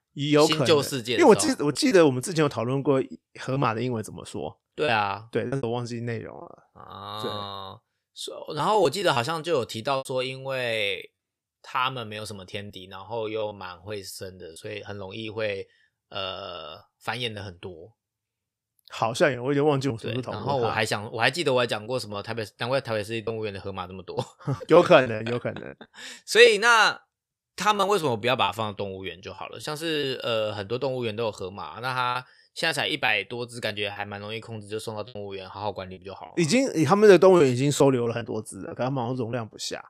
、啊？有可新救世界？因为我记，我记得我们之前有讨论过河马的英文怎么说。对啊，对，但是我忘记内容了啊。对，然后我记得好像就有提到说，因为他们没有什么天敌，然后又蛮会生的，所以很容易会呃繁衍的很多。好像有，我已点忘记我是不是同。然后我还想，我还记得我还讲过什么台北，难怪台北市动物园的河马这么多。有可能，有可能。所以那他们为什么不要把它放到动物园就好了？像是呃，很多动物园都有河马，那它。下载一百多只，感觉还蛮容易控制，就送到动物园好好管理不就好了？已经，他们的动物园已经收留了很多只了，可他们好像容量不下。嗯